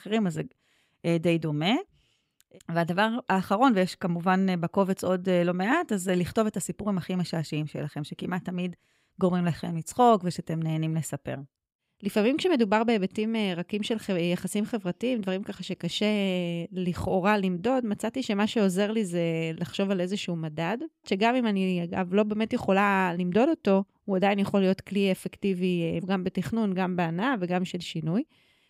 אז זה די דומה. והדבר האחרון, ויש כמובן בקובץ עוד לא מעט, אז לכתוב את הסיפורים הכי משעשעים שלכם, שכמעט תמיד גורמים לכם לצחוק ושאתם נהנים לספר. לפעמים כשמדובר בהיבטים רכים של יחסים חברתיים, דברים ככה שקשה לכאורה למדוד, מצאתי שמה שעוזר לי זה לחשוב על איזשהו מדד, שגם אם אני, אגב, לא באמת יכולה למדוד אותו, הוא עדיין יכול להיות כלי אפקטיבי גם בתכנון, גם בהנאה וגם של שינוי.